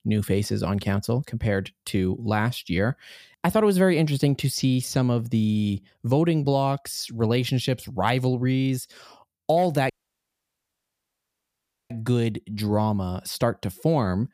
new faces on council compared to last year. I thought it was very interesting to see some of the voting blocks, relationships, rivalries, all that good drama start to form.